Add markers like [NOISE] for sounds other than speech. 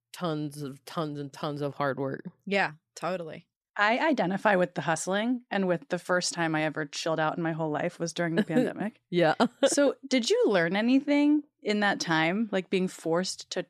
tons of tons and tons of hard work. Yeah, totally. I identify with the hustling and with the first time I ever chilled out in my whole life was during the [LAUGHS] pandemic. Yeah. [LAUGHS] so, did you learn anything? in that time like being forced to